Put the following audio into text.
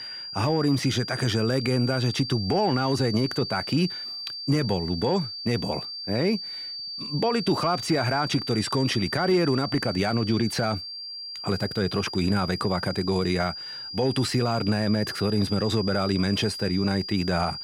a hovorím si, že takéže legenda, že či tu bol naozaj niekto taký, nebol Lubo, nebol. Hey? Boli tu chlapci a hráči, ktorí skončili kariéru, napríklad Jano Ďurica, ale takto je trošku iná veková kategória. Bol tu Silard Német, ktorým sme rozoberali Manchester United a,